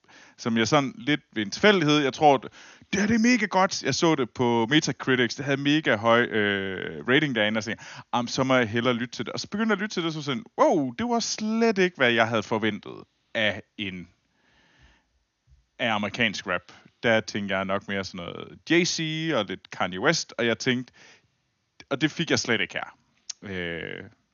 som jeg sådan lidt ved en tilfældighed, jeg tror, yeah, det er mega godt. Jeg så det på Metacritics. Det havde mega høj øh, rating derinde. Og så må jeg hellere lytte til det. Og så begyndte jeg at lytte til det, og så var sådan, wow, det var slet ikke, hvad jeg havde forventet af en af amerikansk rap. Der tænkte jeg nok mere sådan noget Jay-Z og det Kanye West, og jeg tænkte, og det fik jeg slet ikke her. Øh.